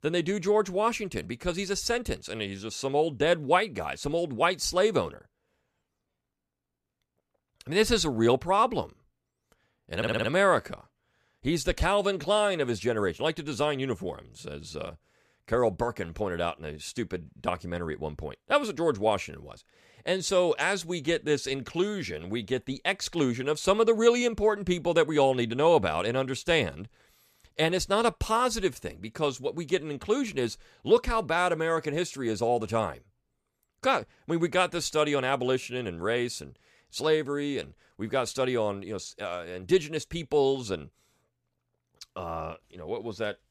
than they do george washington because he's a sentence and he's just some old dead white guy some old white slave owner I mean, this is a real problem in america he's the calvin klein of his generation I like to design uniforms as uh, carol Burkin pointed out in a stupid documentary at one point that was what george washington was and so as we get this inclusion we get the exclusion of some of the really important people that we all need to know about and understand and it's not a positive thing because what we get in inclusion is look how bad American history is all the time. God, I mean, we got this study on abolition and race and slavery, and we've got a study on you know, uh, indigenous peoples and uh, you know what was that?